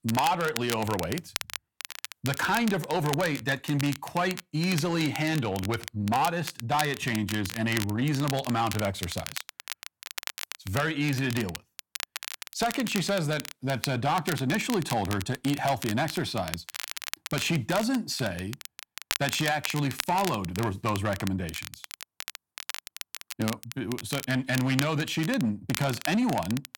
moderately overweight, the kind of overweight that can be quite easily handled with modest diet changes and a reasonable amount of exercise very easy to deal with. Second, she says that that uh, doctors initially told her to eat healthy and exercise, but she doesn't say that she actually followed the, those recommendations. You know, so, and, and we know that she didn't, because anyone,